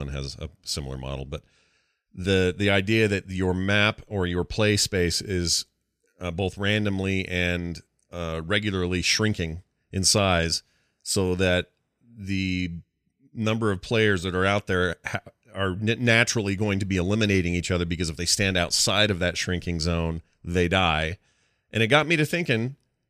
has a similar model. But the, the idea that your map or your play space is uh, both randomly and uh, regularly shrinking in size, so that the number of players that are out there ha- are n- naturally going to be eliminating each other because if they stand outside of that shrinking zone, they die. And it got me to thinking: